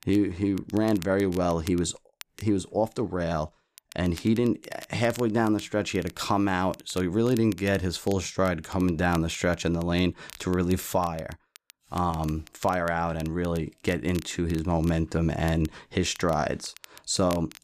He he ran very well. He was he was off the rail. And he didn't, halfway down the stretch, he had to come out. So he really didn't get his full stride coming down the stretch in the lane to really fire, um, fire out and really get into his momentum and his strides. So